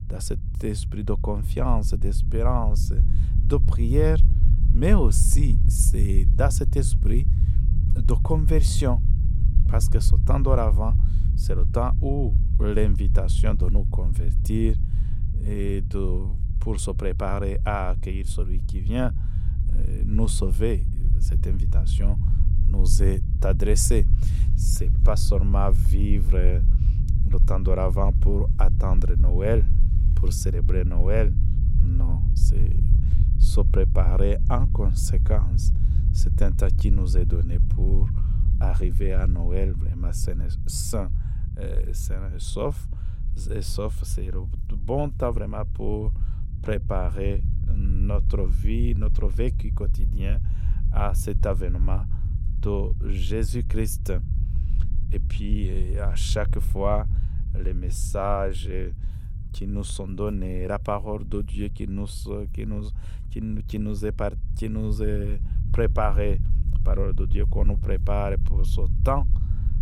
dans cet esprit de confiance, d'espérance, de prière. Mais aussi, c'est dans cet esprit de conversion. Parce que ce temps d'or avant, c'est le temps où l'invitation de nous convertir et de, pour se préparer à accueillir celui qui vient euh, nous sauver, cette invitation nous est adressée. Ce n'est pas seulement vivre le temps d'or avant pour attendre Noël, pour célébrer Noël. Non, c'est. Se préparer en conséquence. C'est un temps qui nous est donné pour arriver à Noël, vraiment saint et sauf. Et sauf, c'est le bon temps vraiment pour préparer notre vie, notre vécu quotidien à cet avènement de Jésus-Christ. Et puis, à chaque fois, les messages qui nous sont donnés, la parole de Dieu qui nous, qui nous, qui nous, qui nous est, est préparée, la parole de Dieu qu'on nous prépare pour ce temps,